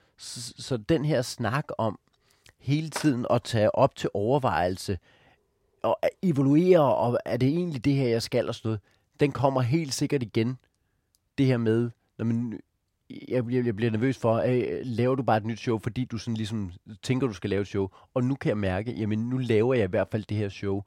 S- så den her snak om hele tiden at tage op til overvejelse og evaluere, og er det egentlig det her jeg skal og sådan noget, den kommer helt sikkert igen det her med når man jeg bliver, jeg bliver nervøs for, at laver du bare et nyt show, fordi du sådan ligesom tænker, du skal lave et show. Og nu kan jeg mærke, at nu laver jeg i hvert fald det her show.